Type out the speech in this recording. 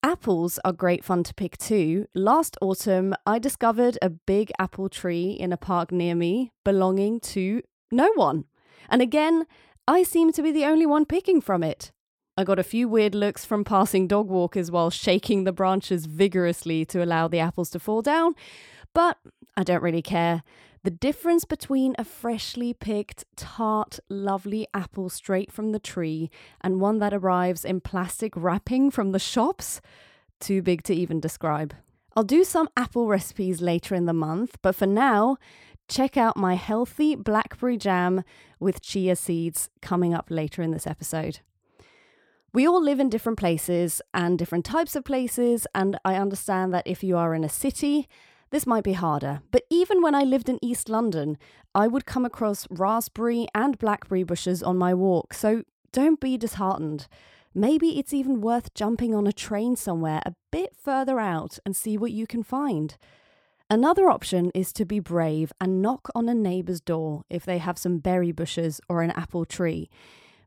Apples are great fun to pick too. Last autumn, I discovered a big apple tree in a park near me belonging to no one. And again, I seem to be the only one picking from it. I got a few weird looks from passing dog walkers while shaking the branches vigorously to allow the apples to fall down, but I don't really care. The difference between a freshly picked, tart, lovely apple straight from the tree and one that arrives in plastic wrapping from the shops, too big to even describe. I'll do some apple recipes later in the month, but for now, check out my healthy blackberry jam with chia seeds coming up later in this episode. We all live in different places and different types of places, and I understand that if you are in a city, this might be harder. But even when I lived in East London, I would come across raspberry and blackberry bushes on my walk, so don't be disheartened. Maybe it's even worth jumping on a train somewhere a bit further out and see what you can find. Another option is to be brave and knock on a neighbour's door if they have some berry bushes or an apple tree.